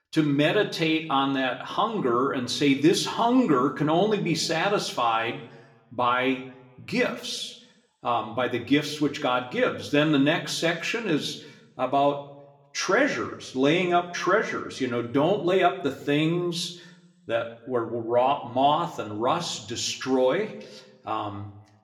To meditate on that hunger and say this hunger can only be satisfied by gifts, um, by the gifts which God gives. Then the next section is about treasures, laying up treasures. You know, don't lay up the things that. Where will moth and rust destroy? Um,